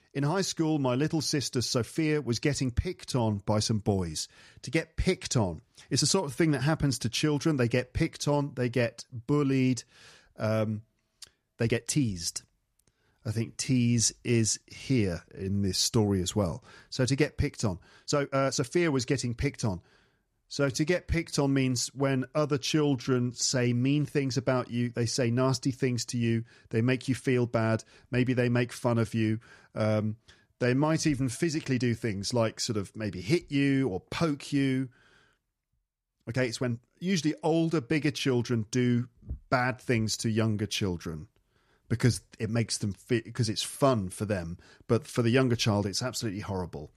in high school my little sister sophia was getting picked on by some boys to get picked on it's the sort of thing that happens to children they get picked on they get bullied um, they get teased I think tease is here in this story as well. So, to get picked on. So, uh, Sophia was getting picked on. So, to get picked on means when other children say mean things about you. They say nasty things to you. They make you feel bad. Maybe they make fun of you. Um, they might even physically do things like sort of maybe hit you or poke you. Okay, it's when usually older, bigger children do bad things to younger children. Because it makes them, feel, because it's fun for them. But for the younger child, it's absolutely horrible.